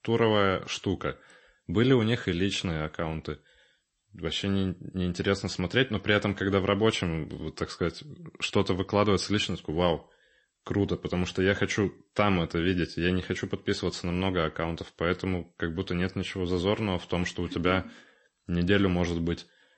штука. Были у них и личные аккаунты. Вообще неинтересно не смотреть, но при этом, когда в рабочем, так сказать, что-то выкладывается лично, такой, вау, круто, потому что я хочу там это видеть, я не хочу подписываться на много аккаунтов, поэтому как будто нет ничего зазорного в том, что у тебя неделю может быть